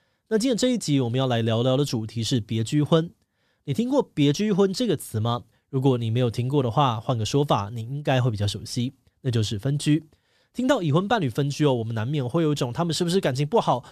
那今天这一集我们要来聊聊的主题是别居婚。你听过别居婚这个词吗？如果你没有听过的话，换个说法，你应该会比较熟悉，那就是分居。听到已婚伴侣分居哦，我们难免会有一种他们是不是感情不好